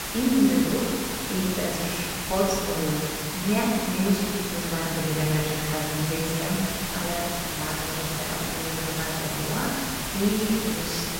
inny ruch, i teraz już podsumowując, nie nie musisz czuć motywacji do biegania przed każdym wyjściem, ale ważne, żeby taka ogólna motywacja była i żebyś